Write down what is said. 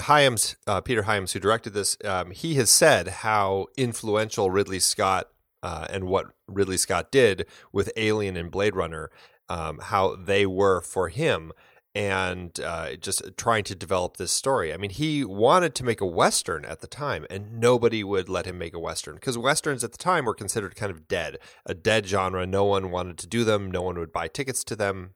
Hyams, uh, Peter Hyams, who directed this, um, he has said how influential Ridley Scott uh, and what Ridley Scott did with Alien and Blade Runner, um, how they were for him. And uh, just trying to develop this story. I mean, he wanted to make a Western at the time, and nobody would let him make a Western because Westerns at the time were considered kind of dead, a dead genre. No one wanted to do them, no one would buy tickets to them.